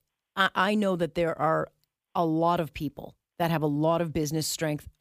I, I know that there are a lot of people. That have a lot of business strength,